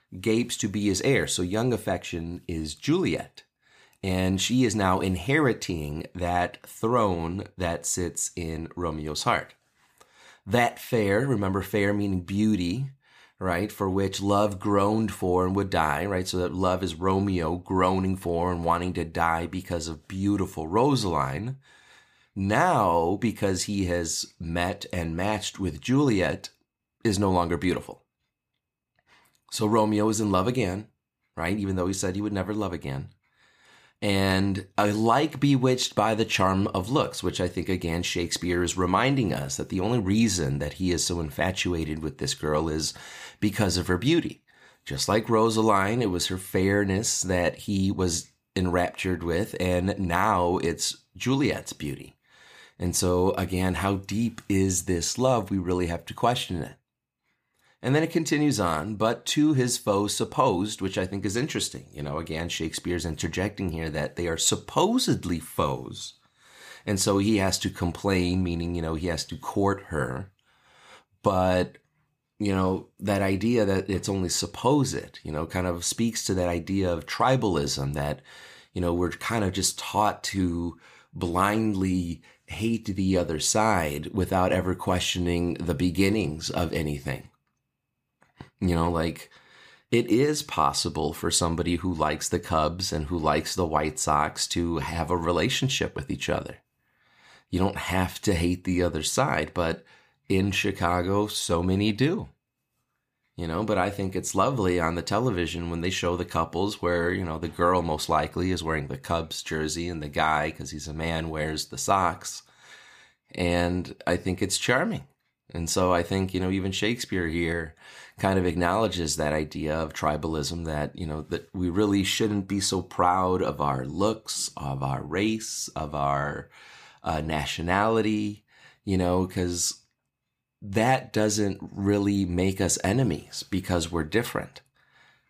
gapes to be his heir. so young affection is juliet and she is now inheriting that throne that sits in romeo's heart that fair remember fair meaning beauty right for which love groaned for and would die right so that love is romeo groaning for and wanting to die because of beautiful rosaline now because he has met and matched with juliet is no longer beautiful so romeo is in love again right even though he said he would never love again and i like bewitched by the charm of looks which i think again shakespeare is reminding us that the only reason that he is so infatuated with this girl is because of her beauty just like rosaline it was her fairness that he was enraptured with and now it's juliet's beauty and so again how deep is this love we really have to question it and then it continues on but to his foe supposed which i think is interesting you know again shakespeare's interjecting here that they are supposedly foes and so he has to complain meaning you know he has to court her but you know that idea that it's only supposed you know kind of speaks to that idea of tribalism that you know we're kind of just taught to blindly hate the other side without ever questioning the beginnings of anything you know, like it is possible for somebody who likes the Cubs and who likes the White Sox to have a relationship with each other. You don't have to hate the other side, but in Chicago, so many do. You know, but I think it's lovely on the television when they show the couples where, you know, the girl most likely is wearing the Cubs jersey and the guy, because he's a man, wears the socks. And I think it's charming. And so I think, you know, even Shakespeare here. Kind of acknowledges that idea of tribalism that, you know, that we really shouldn't be so proud of our looks, of our race, of our uh, nationality, you know, cause that doesn't really make us enemies because we're different.